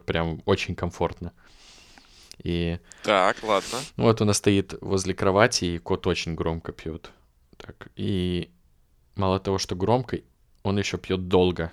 прям очень комфортно. И так, ладно. Вот у нас стоит возле кровати, и кот очень громко пьет. Так, и мало того что громко, он еще пьет долго.